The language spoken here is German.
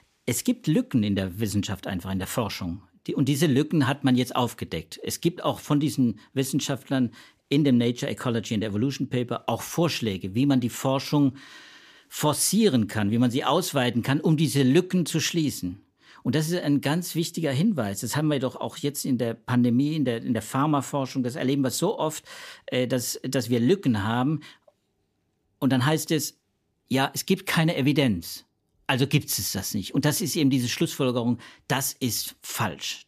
Es gibt Lücken in der Wissenschaft, einfach in der Forschung. Und diese Lücken hat man jetzt aufgedeckt. Es gibt auch von diesen Wissenschaftlern in dem Nature Ecology and Evolution Paper auch Vorschläge, wie man die Forschung forcieren kann, wie man sie ausweiten kann, um diese Lücken zu schließen. Und das ist ein ganz wichtiger Hinweis. Das haben wir doch auch jetzt in der Pandemie, in der in der Pharmaforschung. Das erleben wir so oft, äh, dass, dass wir Lücken haben. Und dann heißt es, ja, es gibt keine Evidenz. Also gibt es das nicht. Und das ist eben diese Schlussfolgerung, das ist falsch.